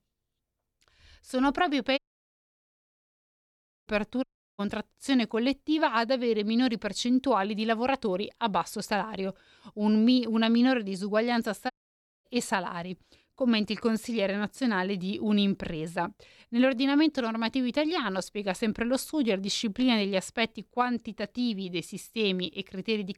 Sono proprio paesi copertura contrattazione collettiva ad avere minori percentuali di lavoratori a basso salario, una minore disuguaglianza salariale e salari, commenta il consigliere nazionale di un'impresa. Nell'ordinamento normativo italiano spiega sempre lo studio la disciplina degli aspetti quantitativi dei sistemi e criteri di